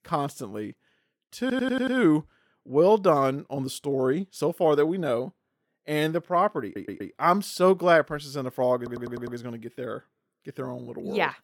constantly two well done on the story so far that we know and the property i'm so glad princess and the frog is going to get their get their own little world yeah